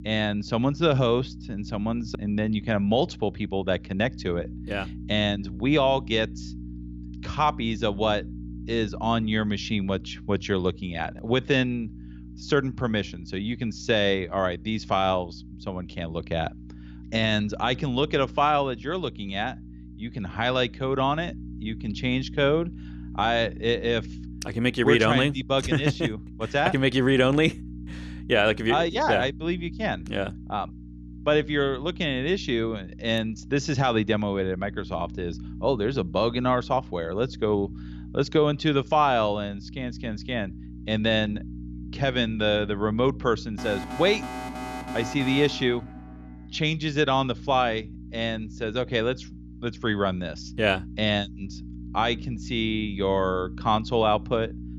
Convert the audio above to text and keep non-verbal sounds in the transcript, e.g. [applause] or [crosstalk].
and someone's the host and someone's and then you can have multiple people that connect to it yeah and we all get copies of what is on your machine what what you're looking at within certain permissions so you can say all right these files someone can't look at and I can look at a file that you're looking at you can highlight code on it you can change code i if i can make you read-only issue what's that [laughs] i can make you read-only yeah like if you, uh, yeah, yeah. i believe you can yeah um, but if you're looking at an issue and this is how they demo it at microsoft is oh there's a bug in our software let's go let's go into the file and scan scan scan and then kevin the the remote person says wait i see the issue changes it on the fly and says okay let's let's rerun this yeah and i can see your console output